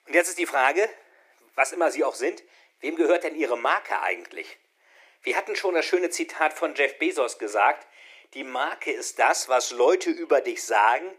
Und jetzt ist die Frage: Was immer sie auch sind, wem gehört denn ihre Marke eigentlich? Wir hatten schon das schöne Zitat von Jeff Bezos gesagt: Die Marke ist das, was Leute über dich sagen,